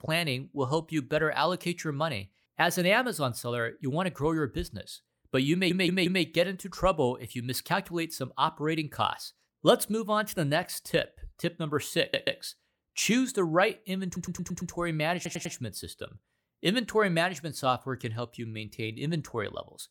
will help you better allocate your money. As an Amazon seller, you want to grow your business, but you may get into trouble if you miscalculate some operating costs. Let's move on to the next tip. Tip number six, choose the right inventory management system. Inventory management software can help you maintain inventory levels.